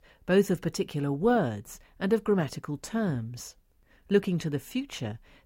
both of particular words and of grammatical terms. Looking to the future,